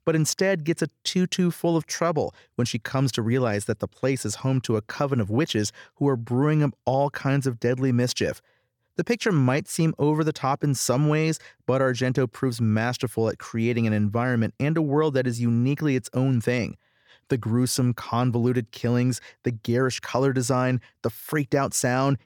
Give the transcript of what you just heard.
but instead gets a tutu full of trouble when she comes to realize that the place is home to a coven of witches who are brewing up all kinds of deadly mischief. The picture might seem over the top in some ways, but Argento proves masterful at creating an environment and a world that is uniquely its own thing. The gruesome convoluted killings, the garish color design, the freaked out sound